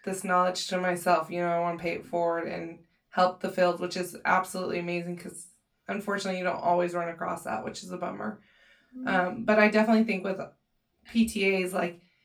this knowledge to myself, you know, I want to pay it forward and help the field, which is absolutely amazing because unfortunately, you don't always run across that, which is a bummer. Mm-hmm. Um, but I definitely think with PTAs, like,